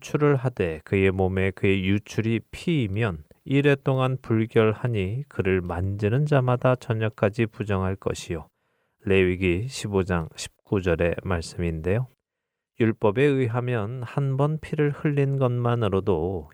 하되 그의 몸에 그의 유출이 피이면 1회 동안 불결하니 그를 만지는 자마다 저녁까지 부정할 것이요. 레위기 15장 19절의 말씀인데요. 율법에 의하면 한번 피를 흘린 것만으로도